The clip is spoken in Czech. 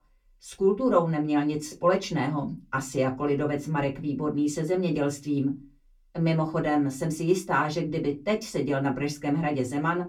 S kulturou neměl nic společného, asi jako lidovec Marek Výborný se zemědělstvím. Mimochodem jsem si jistá, že kdyby teď seděl na Pražském hradě Zeman,